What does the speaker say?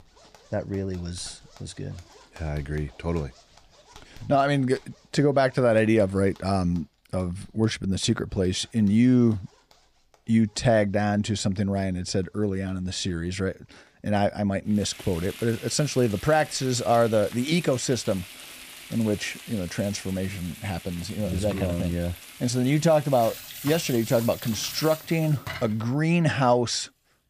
that really was was good yeah i agree totally no i mean to go back to that idea of right um of worship in the secret place and you you tagged on to something ryan had said early on in the series right and i i might misquote it but essentially the practices are the the ecosystem in which you know transformation happens, you know is that grown, kind of thing. Yeah. And so then you talked about yesterday. You talked about constructing a greenhouse